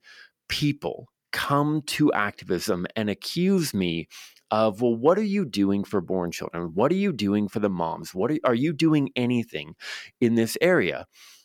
people come to activism and accuse me of well what are you doing for born children what are you doing for the moms what are, are you doing anything in this area